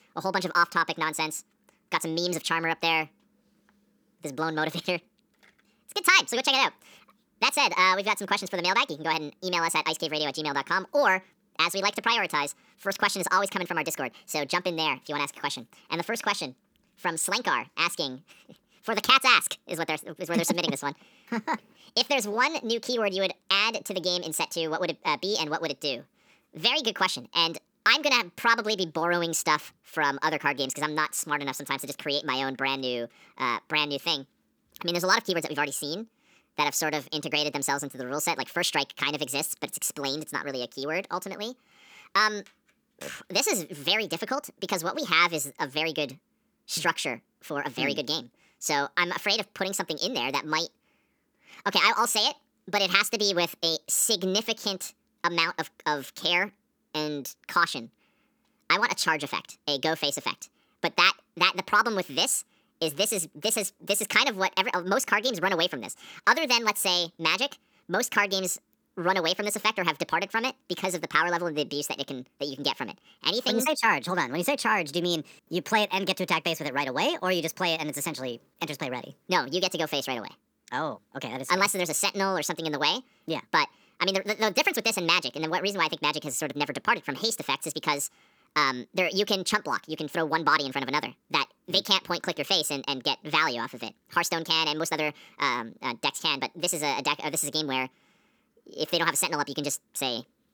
a whole bunch of off topic nonsense. Got some memes of Charmer up there. This blown motivator. It's a good time. So go check it out. That said, uh, we've got some questions for the mailbag. You can go ahead and email us at icecaveradio at gmail.com. Or, as we like to prioritize, first question is always coming from our Discord. So jump in there if you want to ask a question. And the first question from Slankar asking for the cat's ask is, what they're, is where they're submitting this one. if there's one new keyword you would add to the game in set two, what would it uh, be and what would it do? Very good question, and I'm gonna probably be borrowing stuff from other card games because I'm not smart enough sometimes to just create my own brand new, uh, brand new thing. I mean, there's a lot of keywords that we've already seen that have sort of integrated themselves into the rule set. Like first strike kind of exists, but it's explained. It's not really a keyword ultimately. Um, pff, this is very difficult because what we have is a very good structure for a very mm. good game so i'm afraid of putting something in there that might okay i'll say it but it has to be with a significant amount of of care and caution i want a charge effect a go face effect but that that the problem with this is this is this is, this is kind of what every most card games run away from this other than let's say magic, most card games run away from this effect or have departed from it because of the power level and the abuse that it can that you can get from it. Anything When you say charge, hold on. When you say charge, do you mean you play it and get to attack base with it right away, or you just play it and it's essentially enters play ready? No, you get to go face right away. Oh, okay. That is unless true. there's a sentinel or something in the way. Yeah. But I mean the, the the difference with this and Magic, and then what reason why I think Magic has sort of never departed from haste effects is because um, there you can chump block, you can throw one body in front of another that they can't point click your face and and get value off of it. Hearthstone can, and most other um, uh, decks can, but this is a, a deck or this is a game where if they don't have a sentinel up, you can just say